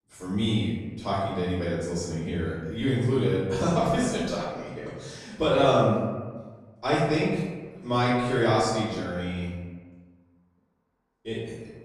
for me, talking to anybody that's listening here, you included. Obviously, I'm talking to you, but um, I think my curiosity journey